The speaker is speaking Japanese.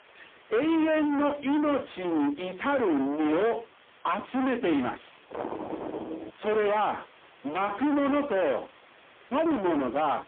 永遠の命に至る身を集めています。それは、巻く者とある者が